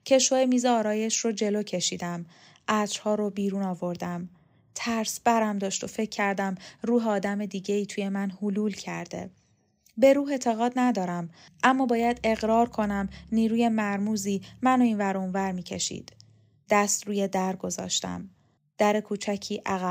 کشوه میز آرایش رو جلو کشیدم. ها رو بیرون آوردم. ترس برم داشت و فکر کردم روح آدم دیگه ای توی من حلول کرده. به روح اعتقاد ندارم اما باید اقرار کنم نیروی مرموزی منو این ور اون میکشید. دست روی در گذاشتم. در کوچکی